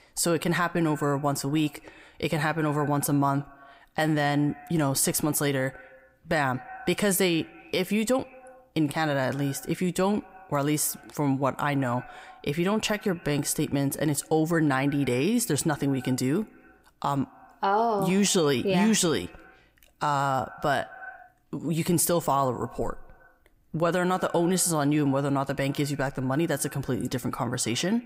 So it can happen over once a week, it can happen over once a month and then, you know, 6 months later bam because they if you don't in canada at least if you don't or at least from what i know if you don't check your bank statements and it's over 90 days there's nothing we can do um oh usually yeah. usually uh but you can still file a report whether or not the onus is on you and whether or not the bank gives you back the money that's a completely different conversation